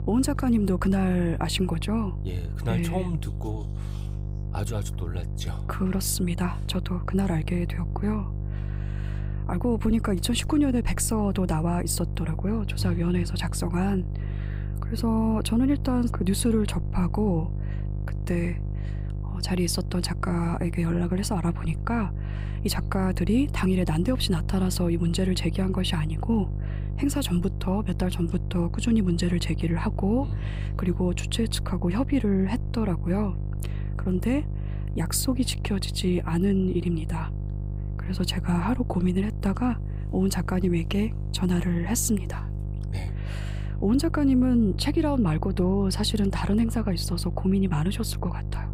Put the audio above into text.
오은 작가님도 그날 아신 거죠? 예, 그날 네. 처음 듣고 아주아주 아주 놀랐죠. 그렇습니다. 저도 그날 알게 되었고요. 알고 보니까 2019년에 백서도 나와 있었더라고요. 조사위원회에서 작성한. 그래서 저는 일단 그 뉴스를 접하고, 그때 어, 자리에 있었던 작가에게 연락을 해서 알아보니까, 이 작가들이 당일에 난데없이 나타나서 이 문제를 제기한 것이 아니고, 행사 전부터, 몇달 전부터 꾸준히 문제를 제기를 하고, 그리고 주최 측하고 협의를 했더라고요. 그런데 약속이 지켜지지 않은 일입니다. 그래서 제가 하루 고민을 했다가 온 작가님에게 전화를 했습니다. 네. 온 작가님은 책이라운 말고도 사실은 다른 행사가 있어서 고민이 많으셨을 것 같아요.